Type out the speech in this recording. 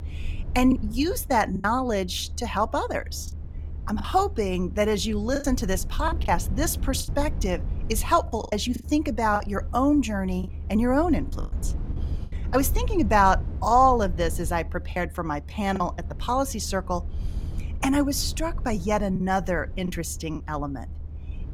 and use that knowledge to help others. I'm hoping that as you listen to this podcast, this perspective is helpful as you think about your own journey and your own influence. I was thinking about all of this as I prepared for my panel at the Policy Circle, and I was struck by yet another interesting element.